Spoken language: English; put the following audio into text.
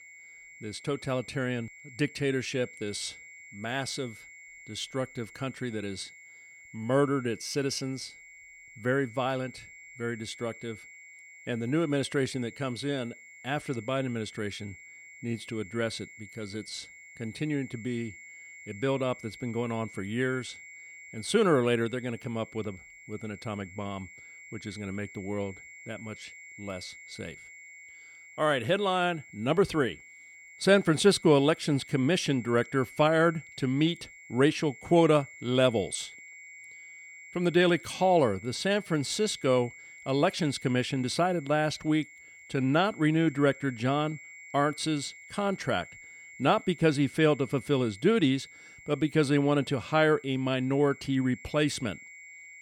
this totalitarian dictatorship, this massive, destructive country that has murdered its citizens. Very violent, very destructive. And the new administration that comes in after the Biden administration needs to address it because it's continuing to be. A buildup that's been going on for years. And sooner or later, they're going to come up with, a, with an atomic bomb, which is going to make the world that much less safe. All right, headline number three San Francisco Elections Commission director fired to meet racial quota levels. From the Daily Caller, the San Francisco Elections Commission decided last week to not renew Director John Arntz's contract not because he failed to fulfill his duties but because they wanted to hire a minority replacement